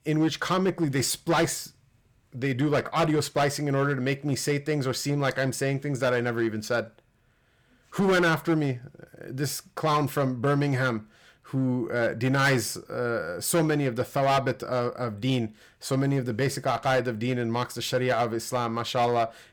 in which comically they splice, they do like audio splicing in order to make me say things or seem like I'm saying things that I never even said. Who went after me? This clown from Birmingham who uh, denies uh, so many of the thawabit of, of deen, so many of the basic aqa'id of deen and mocks the sharia of Islam, mashallah.